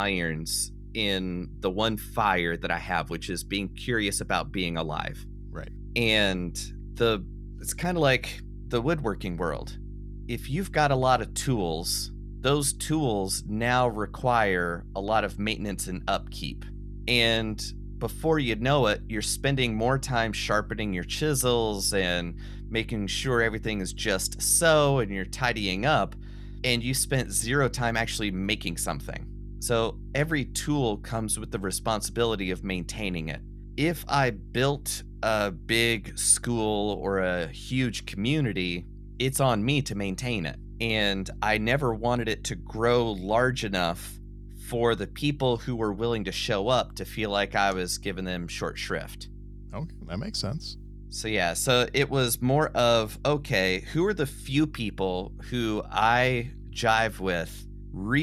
irons in the one fire that i have which is being curious about being alive right and the it's kind of like the woodworking world if you've got a lot of tools those tools now require a lot of maintenance and upkeep and before you know it, you're spending more time sharpening your chisels and making sure everything is just so and you're tidying up, and you spent zero time actually making something. So every tool comes with the responsibility of maintaining it. If I built a big school or a huge community, it's on me to maintain it. And I never wanted it to grow large enough for the people who were willing to show up to feel like I was giving them short shrift. Okay, that makes sense. So yeah, so it was more of okay, who are the few people who I jive with